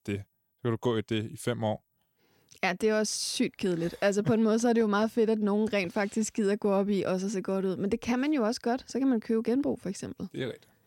det. Så kan du gå i det i fem år, Ja, det er også sygt kedeligt. Altså på en måde, så er det jo meget fedt, at nogen rent faktisk gider gå op i og så se godt ud. Men det kan man jo også godt. Så kan man købe genbrug, for eksempel. Det er rigtigt.